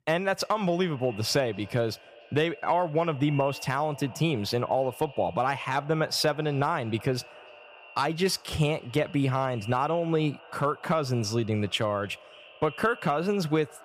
And that's unbelievable to say because they are one of the most talented teams in all of football. But I have them at seven and nine because I just can't get behind not only Kirk Cousins leading the charge, but Kirk Cousins with